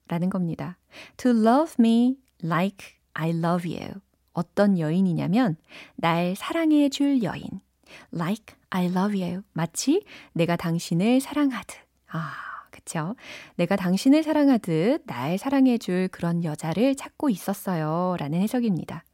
겁니다 (to love me like i love you) 어떤 여인이냐면 날 사랑해 줄 여인 (like i love you) 마치 내가 당신을 사랑하듯 아 그쵸? 내가 당신을 사랑하듯 나를 사랑해 줄 그런 여자를 찾고 있었어요 라는 해석입니다.